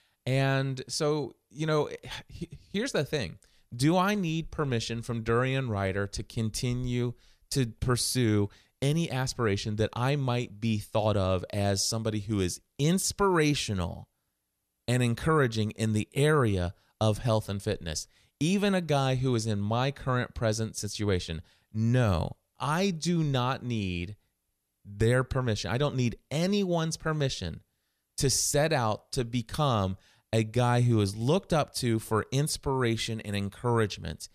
And so, you know, here's the thing do I need permission from Durian Ryder to continue to pursue any aspiration that I might be thought of as somebody who is inspirational and encouraging in the area of health and fitness? Even a guy who is in my current present situation, no, I do not need their permission. I don't need anyone's permission to set out to become a guy who is looked up to for inspiration and encouragement